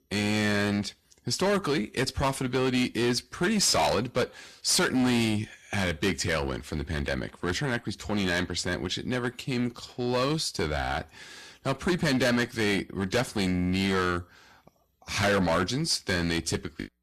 and Historically, its profitability is pretty solid, but certainly had a big tailwind from the pandemic. Return equity is 29%, which it never came close to that. Now, pre pandemic, they were definitely near higher margins than they typically